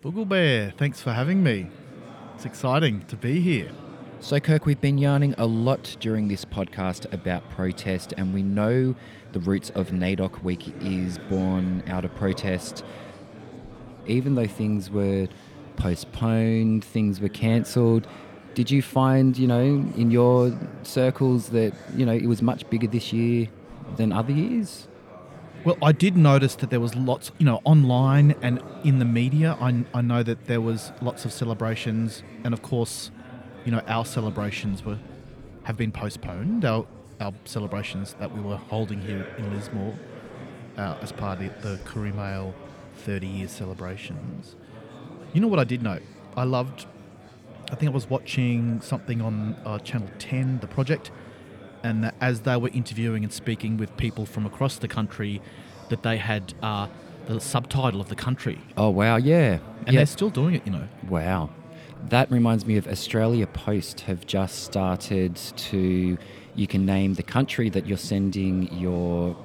Boogle Bear, thanks for having me. It's exciting to be here. So, Kirk, we've been yarning a lot during this podcast about protest, and we know the roots of Nadoc Week is born out of protest. Even though things were postponed things were cancelled did you find you know in your circles that you know it was much bigger this year than other years well i did notice that there was lots you know online and in the media i, n- I know that there was lots of celebrations and of course you know our celebrations were have been postponed our our celebrations that we were holding here in lismore uh, as part of the, the Mail 30 year celebrations you know what I did note? I loved. I think I was watching something on uh, Channel Ten, The Project, and that as they were interviewing and speaking with people from across the country, that they had uh, the subtitle of the country. Oh wow! Yeah, and yeah. they're still doing it. You know? Wow, that reminds me of Australia Post have just started to you can name the country that you're sending your.